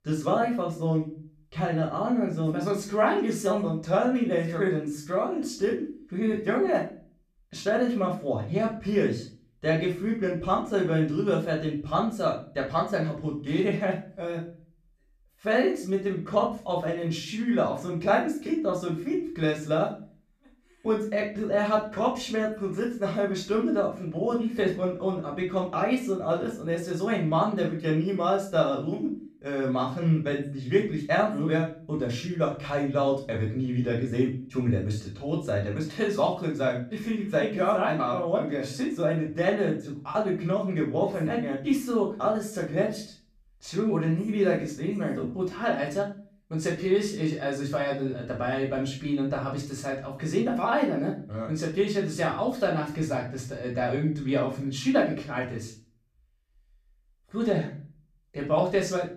Das war einfach so ein, keine Ahnung, so ein, so ein scrying so ein Terminator für den Scrollen. stimmt? Junge, stell dich mal vor, Herr Pirch, der gefühlt wenn ein Panzer über ihn drüber fährt, den Panzer, der Panzer kaputt geht, fällt mit dem Kopf auf einen Schüler, auf so ein kleines Kind, auf so ein Fünfklässler. Und er, er hat Kopfschmerzen und sitzt eine halbe Stunde da auf dem Boden und, und er bekommt Eis und alles und er ist ja so ein Mann der wird ja niemals da rummachen äh, wenn es nicht wirklich ernst wäre und der Schüler kein Laut er wird nie wieder gesehen Die Junge der müsste tot sein der müsste so sein sein ich Körper sag, so eine Delle so alle Knochen gebrochen ist so alles zerquetscht Junge wurde nie wieder gesehen so brutal Alter und Sir Pirsch, ich, also ich war ja dabei beim Spiel und da habe ich das halt auch gesehen, da war einer, ne? Ja. Und Pirch hat es ja auch danach gesagt, dass da, da irgendwie auf einen Schüler geknallt ist. Bruder, er braucht erstmal